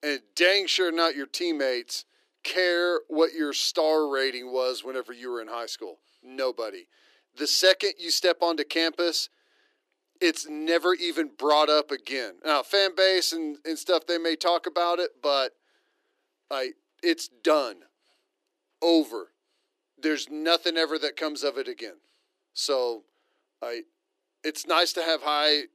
and dang sure not your teammates care what your star rating was whenever you were in high school nobody the second you step onto campus it's never even brought up again now fan base and and stuff they may talk about it but i it's done over there's nothing ever that comes of it again so i it's nice to have high